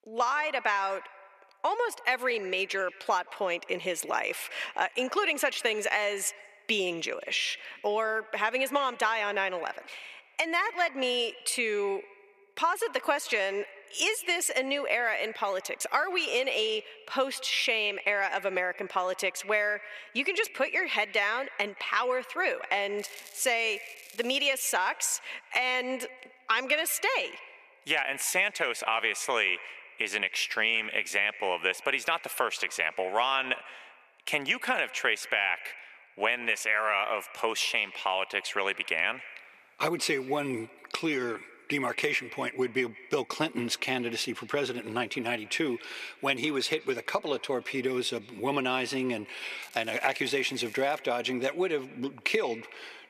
lied about almost every major plot point in his life, uh, including such things as being Jewish or having his mom die on nine eleven. And that led me to posit the question Is this a new era in politics? Are we in a post shame era of American politics where you can just put your head down and power through and say, the media sucks and I'm going to stay? Yeah. And Santos obviously is an extreme example of this, but he's not the first example. Ron, can you kind of trace back when this era of post shame politics really began? I would say one clear demarcation point would be Bill Clinton's candidacy for president in 1992, when he was hit with a couple of torpedoes of womanizing and and accusations of draft dodging that would have killed